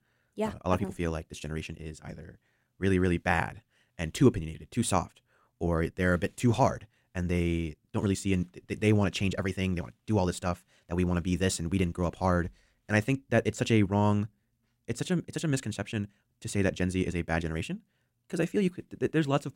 Yeah, uh, a lot definitely. of people feel like this generation is either really really bad and too opinionated too soft or they're a bit too hard and they don't really see and they, they want to change everything they want to do all this stuff that we want to be this and we didn't grow up hard and I think that it's such a wrong it's such a it's such a misconception to say that gen Z is a bad generation because I feel you could th- th- there's lots of